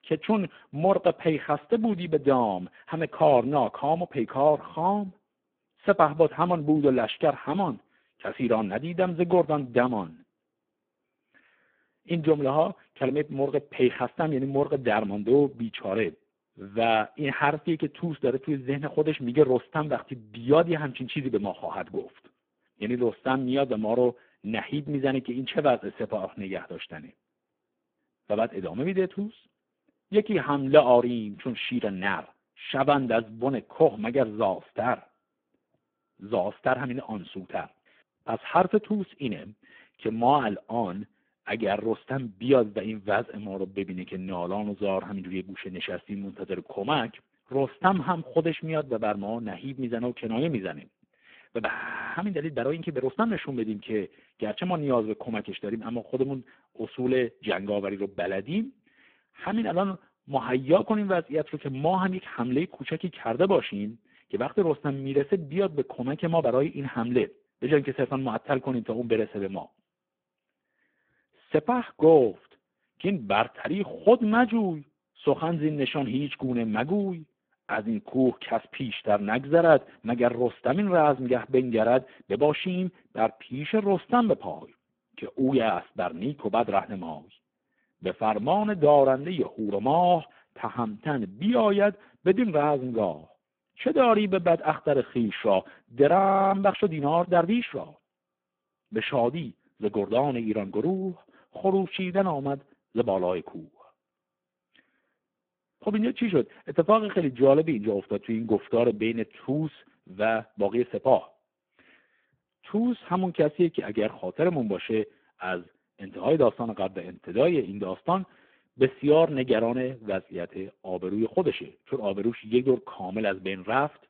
که چون مرغ پیخسته بودی به دام همه کار ناکام و پیکار خام سپه باد همان بود و لشکر همان کسی را ندیدم ز گردان دمان این جمله ها کلمه مرغ پیخستم یعنی مرغ درمانده و بیچاره و این حرفیه که توس داره توی ذهن خودش میگه رستم وقتی بیاد یه همچین چیزی به ما خواهد گفت یعنی رستم میاد و ما رو نهیب میزنه که این چه وضع سپاه نگه داشتنه و بعد ادامه میده توس یکی حمله آریم چون شیر نر شوند از بن کوه مگر زاستر زاستر همین آنسوتر پس حرف توس اینه که ما الان اگر رستم بیاد و این وضع ما رو ببینه که نالان و زار همینجوری گوشه نشستیم منتظر کمک رستم هم خودش میاد و بر ما نهیب میزنه و کنایه میزنه و به همین دلیل برای اینکه به رستم نشون بدیم که گرچه ما نیاز به کمکش داریم اما خودمون اصول جنگاوری رو بلدیم همین الان مهیا کنیم وضعیت رو که ما هم یک حمله کوچکی کرده باشیم که وقت رستم میرسه بیاد به کمک ما برای این حمله به جای اینکه صرفا معطل کنیم تا اون برسه به ما سپه گفت که این برتری خود مجوی سخن زین نشان هیچ گونه مگوی از این کوه کس پیشتر نگذرد مگر رستم این رزمگه بنگرد بباشیم بر پیش رستم به پای که اوی است بر نیک و بد رهنمای به فرمان دارنده ی و ماه تهمتن بیاید بدین رزمگاه چه داری به بد اختر خیش را درم بخش و دینار درویش را به شادی ز گردان ایران گروه خروشیدن آمد ز بالای کوه خب اینجا چی شد؟ اتفاق خیلی جالبی اینجا افتاد توی این گفتار بین توس و باقی سپاه توس همون کسیه که اگر خاطرمون باشه از انتهای داستان قبل به انتدای این داستان بسیار نگران وضعیت آبروی خودشه چون آبروش یک دور کامل از بین رفت